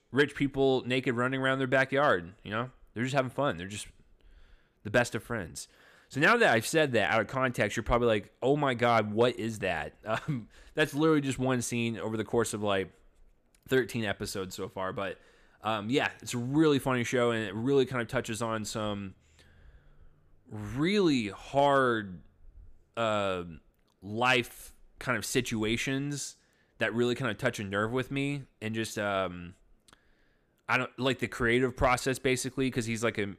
rich people naked running around their backyard. You know, they're just having fun. They're just the best of friends. So now that I've said that out of context, you're probably like, oh my God, what is that? Um, that's literally just one scene over the course of like 13 episodes so far. But um, yeah, it's a really funny show, and it really kind of touches on some really hard. Uh, life kind of situations that really kind of touch a nerve with me and just um i don't like the creative process basically because he's like a